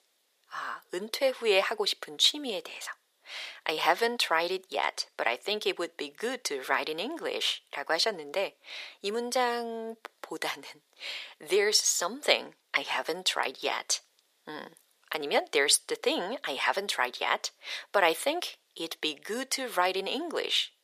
아, 은퇴 후에 하고 싶은 취미에 대해서. I haven't tried it yet, but I think it would be good to write in English. 라고 하셨는데, 이 문장보다는, There's something I haven't tried yet. 음. 아니면, There's the thing I haven't tried yet, but I think It'd be good to write in English.